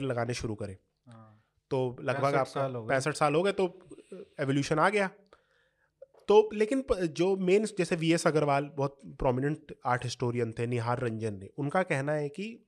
लगाने शुरू करे हाँ। तो लगभग आप पैंसठ साल हो गए तो एवोल्यूशन आ गया तो लेकिन जो मेन जैसे वी एस अग्रवाल बहुत प्रोमिनेंट आर्ट हिस्टोरियन थे निहार रंजन ने उनका कहना है कि